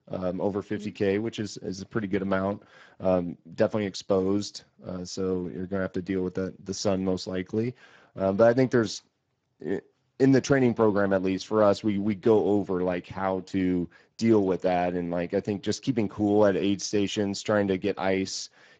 um, over 50k, which is is a pretty good amount. Um, definitely exposed, uh, so you're going to have to deal with the, the sun most likely. Um, but I think there's. It, in the training program at least for us, we we go over like how to deal with that and like I think just keeping cool at aid stations, trying to get ice,